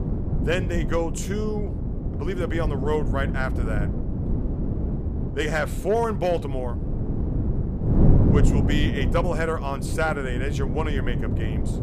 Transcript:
then they go to i believe they'll be on the road right after that they have four in baltimore which will be a doubleheader on Saturday. That's your one of your makeup games.